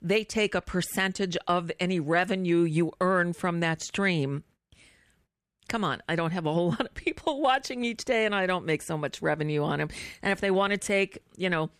They take a percentage of any revenue you earn from that stream. Come on. I don't have a whole lot of people watching each day and I don't make so much revenue on them. And if they want to take, you know,